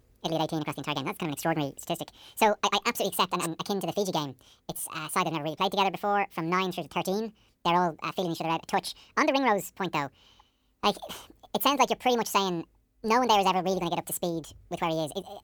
Italy had 18 across the entire game. That's kind of an extraordinary statistic. So I, I absolutely accept, and an akin to the Fiji game, it's a side that have never really played together before. From nine through to 13, they're all uh, feeling each other out a touch. On the Ringrose point, though, like it sounds like you're pretty much saying no one there is ever really going to get up to speed with where he is.